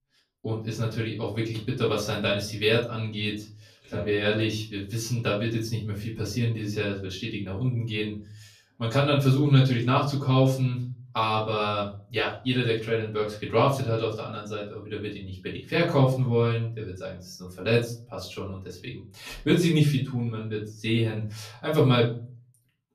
und ist natürlich auch wirklich bitter, was sein Dynasty-Wert angeht. Seien wir ehrlich, wir wissen, da wird jetzt nicht mehr viel passieren dieses Jahr. Es wird stetig nach unten gehen. Man kann dann versuchen, natürlich nachzukaufen, aber. Ja, jeder, der Traylon Burks gedraftet hat, auf der anderen Seite auch wieder, wird ihn nicht billig verkaufen wollen. Der wird sagen, es ist nur verletzt, passt schon und deswegen wird sich nicht viel tun. Man wird sehen. Einfach mal,